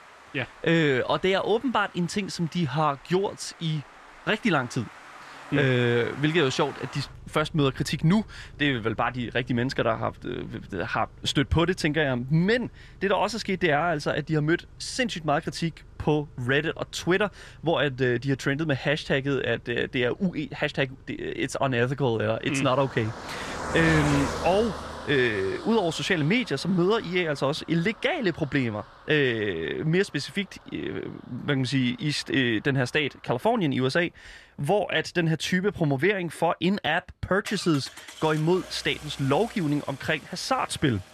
Øh, og det er åbenbart en ting, som de har gjort i rigtig lang tid. Mm. Øh, hvilket er jo sjovt, at de først møder kritik nu, det er vel bare de rigtige mennesker, der har, haft, øh, har stødt på det tænker jeg, men det der også er sket det er altså, at de har mødt sindssygt meget kritik på Reddit og Twitter hvor at øh, de har trendet med hashtagget at øh, det er ue hashtag it's unethical, eller it's mm. not okay øh, og øh, udover sociale medier, så møder I altså også illegale problemer øh, mere specifikt øh, hvad kan man sige, i st, øh, den her stat Kalifornien i USA, hvor at den her type promovering for in-app purchases går imod statens lovgivning omkring hasardspil.